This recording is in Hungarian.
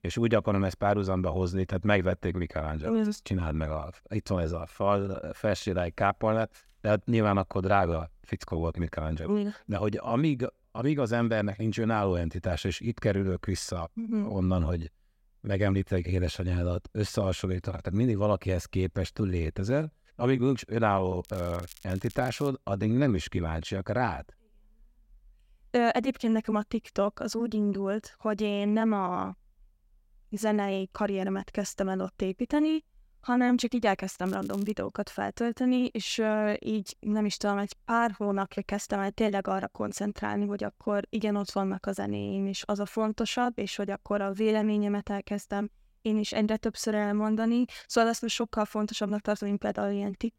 És úgy akarom ezt párhuzamba hozni, tehát megvették michelangelo ezt Csináld meg, a, itt van ez a fal, felsére egy kápolnát, de nyilván akkor drága fickó volt Michelangelo. De hogy amíg, amíg az embernek nincs önálló entitás, és itt kerülök vissza mm-hmm. onnan, hogy egy édesanyádat, összehasonlítanak. Tehát mindig valakihez képest túl létezel. Amíg nincs önálló entitásod, addig nem is kíváncsiak a rád. Egyébként nekem a TikTok az úgy indult, hogy én nem a zenei karrieremet kezdtem el ott építeni hanem csak így elkezdtem random videókat feltölteni, és uh, így nem is tudom, egy pár hónapja kezdtem el tényleg arra koncentrálni, hogy akkor igen ott van meg a zené, én is az a fontosabb, és hogy akkor a véleményemet elkezdtem, én is egyre többször elmondani, szóval most sokkal fontosabbnak tartom, például ilyen